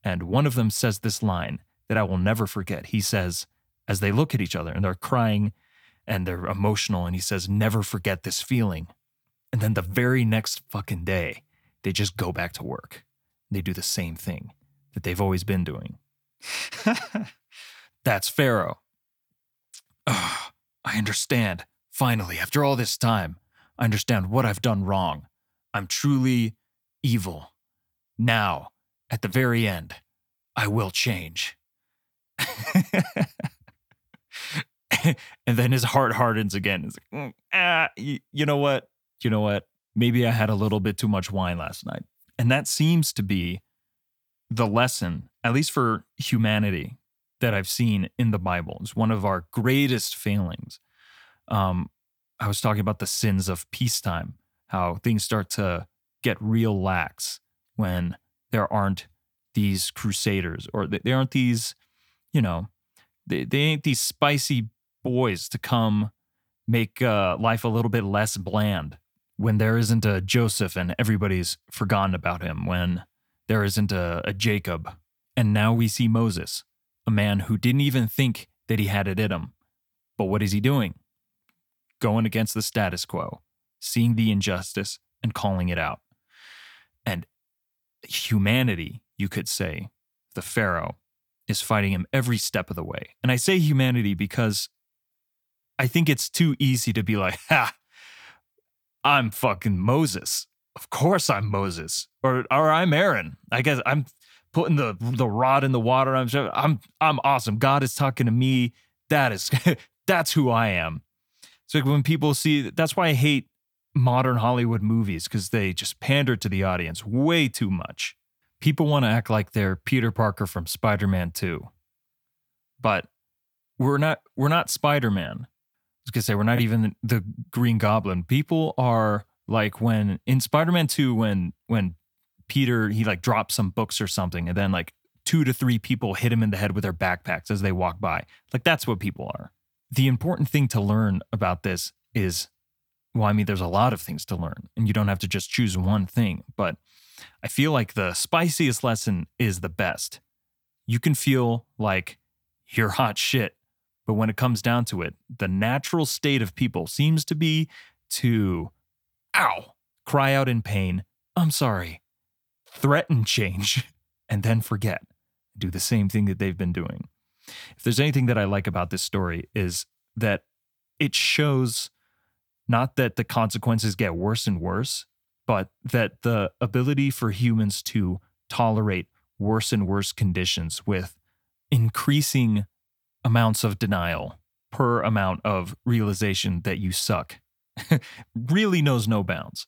and one of them says this line that i will never forget he says as they look at each other and they're crying and they're emotional and he says never forget this feeling and then the very next fucking day they just go back to work they do the same thing that they've always been doing. that's pharaoh oh, i understand finally after all this time i understand what i've done wrong i'm truly evil now at the very end i will change. and then his heart hardens again. He's like, mm, ah, you, you know what? You know what? Maybe I had a little bit too much wine last night. And that seems to be the lesson, at least for humanity, that I've seen in the Bible. It's one of our greatest failings. Um, I was talking about the sins of peacetime, how things start to get real lax when there aren't these crusaders or th- there aren't these... You know, they, they ain't these spicy boys to come make uh, life a little bit less bland when there isn't a Joseph and everybody's forgotten about him, when there isn't a, a Jacob. And now we see Moses, a man who didn't even think that he had it in him. But what is he doing? Going against the status quo, seeing the injustice and calling it out. And humanity, you could say, the Pharaoh. Is fighting him every step of the way and I say humanity because I think it's too easy to be like ha, I'm fucking Moses of course I'm Moses or, or I'm Aaron I guess I'm putting the the rod in the water I'm I'm I'm awesome God is talking to me that is that's who I am So like when people see that, that's why I hate modern Hollywood movies because they just pander to the audience way too much. People want to act like they're Peter Parker from Spider-Man 2. But we're not we're not Spider-Man. I was gonna say we're not even the green goblin. People are like when in Spider-Man 2, when when Peter he like drops some books or something, and then like two to three people hit him in the head with their backpacks as they walk by. Like that's what people are. The important thing to learn about this is well, I mean, there's a lot of things to learn. And you don't have to just choose one thing, but i feel like the spiciest lesson is the best you can feel like you're hot shit but when it comes down to it the natural state of people seems to be to ow cry out in pain i'm sorry threaten change and then forget do the same thing that they've been doing if there's anything that i like about this story is that it shows not that the consequences get worse and worse but that the ability for humans to tolerate worse and worse conditions with increasing amounts of denial per amount of realization that you suck really knows no bounds.